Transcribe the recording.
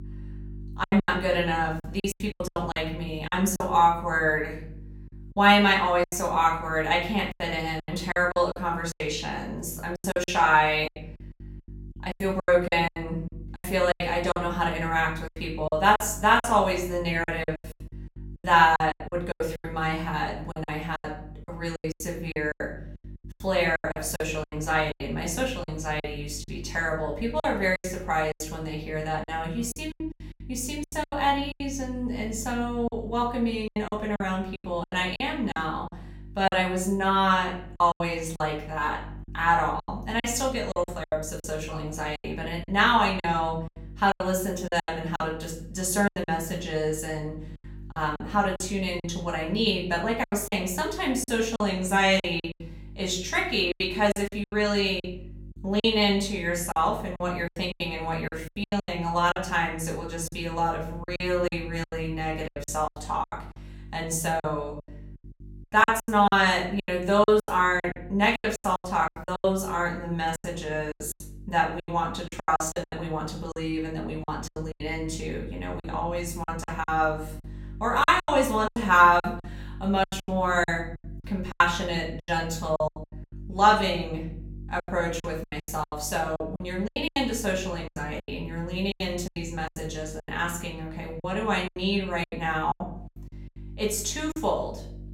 I'm not good enough. These people don't like me. I'm so awkward. Why am I always so awkward? I can't fit in. I'm terrible at conversations. I'm so shy. I feel broken. I feel like I don't know how to interact with people. That's that's always the narrative that would go through my head when I had a really severe flare of social anxiety and my social anxiety used to be terrible. People are very surprised when they hear that now. You seem you seem so at ease and, and so welcoming and open around people, and I am now, but I was not always like that at all. And I still get little flare ups of social anxiety, but it, now I know how to listen to them and how to just dis- discern the messages and um, how to tune in to what I need. But like I was saying, sometimes social anxiety is tricky because if you really Lean into yourself and what you're thinking and what you're feeling. A lot of times it will just be a lot of really, really negative self talk. And so that's not, you know, those aren't negative self talk, those aren't the messages that we want to trust and that we want to believe and that we want to lean into. You know, we always want to have, or I always want to have, a much more compassionate, gentle, loving, Approach with myself. So when you're leaning into social anxiety and you're leaning into these messages and asking, okay, what do I need right now? It's twofold.